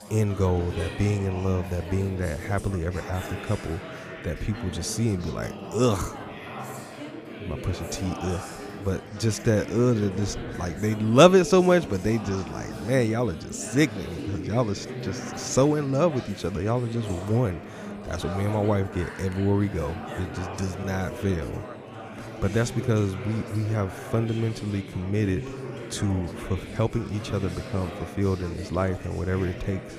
end goal, that being in love, that being that happily ever after couple that people just see and be like, ugh, my push of T, ugh. But just that, ugh, just like they love it so much, but they just like, man, y'all are just sickening because y'all are just so in love with each other. Y'all are just one. That's what me and my wife get everywhere we go. It just does not fail, but that's because we we have fundamentally committed to f- helping each other become fulfilled in this life and whatever it takes